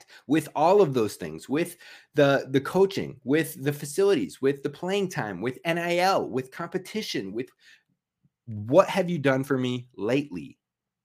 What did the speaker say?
with all of those things, with the the coaching, with the facilities, with the playing time, with Nil, with competition, with what have you done for me lately?